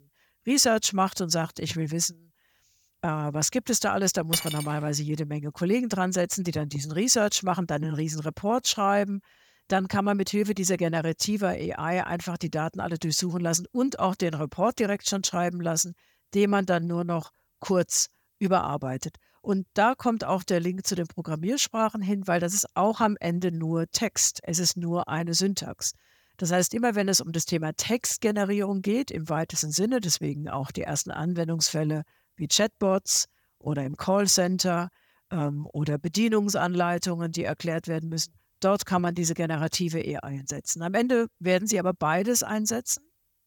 Research macht und sagt, ich will wissen, äh, was gibt es da alles, da muss man normalerweise jede Menge Kollegen dran setzen, die dann diesen Research machen, dann einen riesen Report schreiben. Dann kann man mit Hilfe dieser generativer AI einfach die Daten alle durchsuchen lassen und auch den Report direkt schon schreiben lassen, den man dann nur noch kurz überarbeitet. Und da kommt auch der Link zu den Programmiersprachen hin, weil das ist auch am Ende nur Text. Es ist nur eine Syntax. Das heißt, immer wenn es um das Thema Textgenerierung geht, im weitesten Sinne, deswegen auch die ersten Anwendungsfälle wie Chatbots oder im Callcenter ähm, oder Bedienungsanleitungen, die erklärt werden müssen. Dort kann man diese Generative eher einsetzen. Am Ende werden Sie aber beides einsetzen,